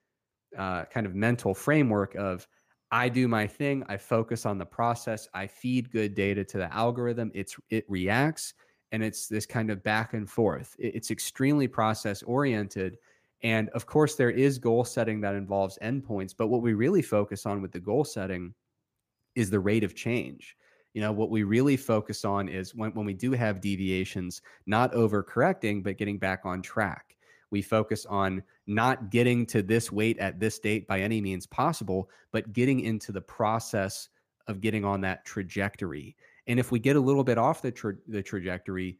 uh, kind of mental framework of I do my thing. I focus on the process. I feed good data to the algorithm. It's, it reacts and it's this kind of back and forth. It's extremely process oriented. And of course, there is goal setting that involves endpoints. But what we really focus on with the goal setting is the rate of change. You know, what we really focus on is when, when we do have deviations, not overcorrecting, but getting back on track. We focus on not getting to this weight at this date by any means possible, but getting into the process of getting on that trajectory. And if we get a little bit off the, tra- the trajectory,